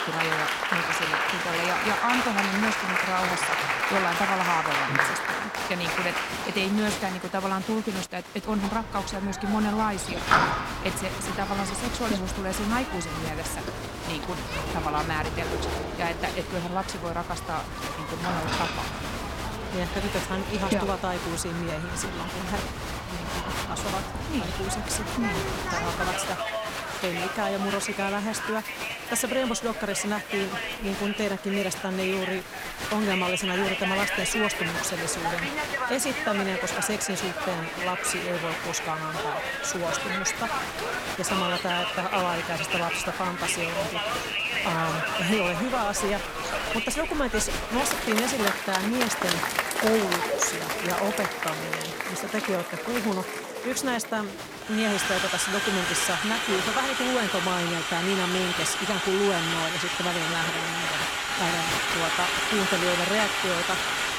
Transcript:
rajoja niin kuin sille tytölle ja, ja antoi hänen myöskin niin kuin rauhassa jollain tavalla haaveilla itsestään. Ja niin kuin, et, et ei myöskään niin kuin tavallaan tulkinnusta, että et onhan rakkauksia myöskin monenlaisia, että se, se, se seksuaalisuus ja. tulee siinä aikuisen mielessä niin kuin, tavallaan määritellyksi. Ja että et kyllähän lapsi voi rakastaa niin kuin monella tapaa. Niin ehkä tytöthän ihastuvat ja. aikuisiin miehiin silloin, kun he niin kuin kasvavat niin. aikuiseksi. Niin tai alkavat sitä tein ikää ja murrosikää lähestyä. Tässä Brainwash Dokkarissa nähtiin, niin kuin teidänkin mielestänne juuri ongelmallisena, juuri tämä lasten suostumuksellisuuden esittäminen, koska seksin suhteen lapsi ei voi koskaan antaa suostumusta. Ja samalla tämä, että alaikäisestä lapsesta fantasiointi ähm, ei ole hyvä asia. Mutta se dokumentissa nostettiin esille tämä miesten koulutus ja, opettaminen, mistä tekin olette puhunut. Yksi näistä miehistä, joka tässä dokumentissa näkyy. Se on vähän niin kuin luentomainelta ja Nina Menkes ikään kuin luennoi ja sitten välillä nähdään näiden, näiden tuota, kuuntelijoiden reaktioita.